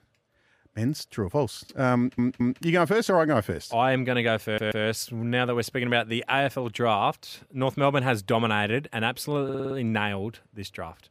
Men's true or false. Um, you going first, or I go first? I am going to go first. Now that we're speaking about the AFL draft, North Melbourne has dominated and absolutely nailed this draft.